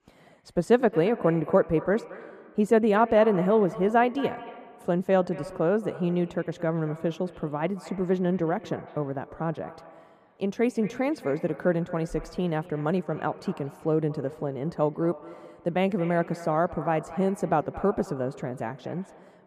specifically according to court papers he said the op ed in the hill was his idea flynn failed to disclose that he knew turkish government officials provided supervision and direction over that project in tracing transfers that occurred in 2016 after money from Alptekin flowed into the Flynn Intel Group, the Bank of America SAR provides hints about the purpose of those transactions.